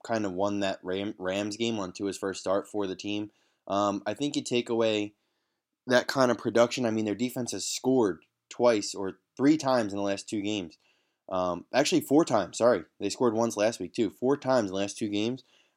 kind of won that Ram- Rams game on to his first start for the team. Um, I think you take away that kind of production. I mean, their defense has scored twice or three times in the last two games. Um, actually four times. Sorry. They scored once last week too. Four times in the last two games.